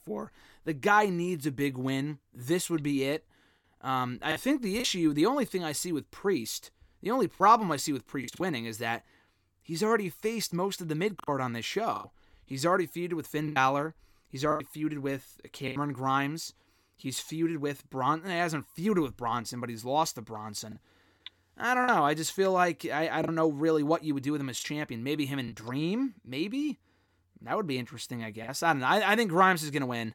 The guy needs a big win. This would be it. Um, I think the issue, the only thing I see with Priest, the only problem I see with Priest winning is that he's already faced most of the midcourt on this show. He's already feuded with Finn Balor. He's already feuded with Cameron Grimes. He's feuded with Bronson. He hasn't feuded with Bronson, but he's lost to Bronson. I don't know. I just feel like I, I don't know really what you would do with him as champion. Maybe him in Dream? Maybe? That would be interesting, I guess. I don't know. I, I think Grimes is going to win.